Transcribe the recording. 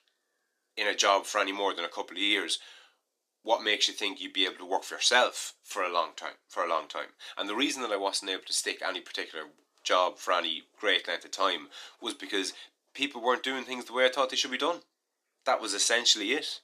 in a job for any more than a couple of years, what makes you think you'd be able to work for yourself for a long time for a long time? And the reason that I wasn't able to stick any particular job for any great length of time was because people weren't doing things the way I thought they should be done. That was essentially it.